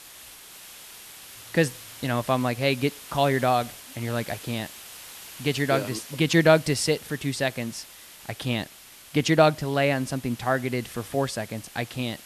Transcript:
Cuz you know, if I'm like, "Hey, get call your dog." And you're like, "I can't." "Get your dog yeah. to get your dog to sit for 2 seconds." "I can't." "Get your dog to lay on something targeted for 4 seconds." "I can't."